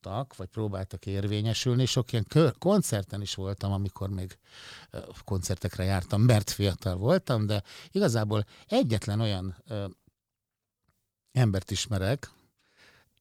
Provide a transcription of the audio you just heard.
vagy próbáltak érvényesülni. Sok ilyen kör, koncerten is voltam, amikor még ö, koncertekre jártam, mert fiatal voltam, de igazából egyetlen olyan ö, embert ismerek,